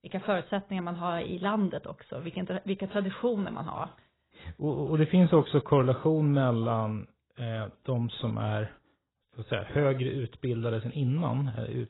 vilka förutsättningar man har i landet också, vilka, vilka traditioner man har. Och, och det finns också korrelation mellan eh, de som är säga, högre utbildade sen innan,